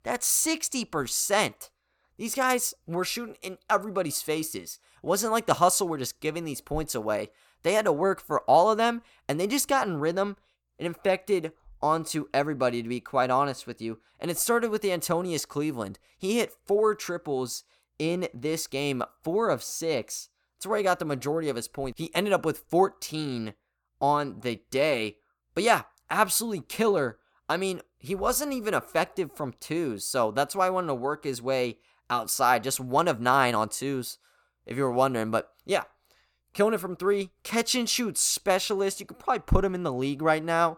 That's 60%. These guys were shooting in everybody's faces. It wasn't like the hustle were just giving these points away. They had to work for all of them, and they just got in rhythm and infected onto everybody to be quite honest with you and it started with the Antonius Cleveland he hit four triples in this game four of six that's where he got the majority of his points he ended up with 14 on the day but yeah absolutely killer I mean he wasn't even effective from twos so that's why I wanted to work his way outside just one of nine on twos if you were wondering but yeah killing it from three catch and shoot specialist you could probably put him in the league right now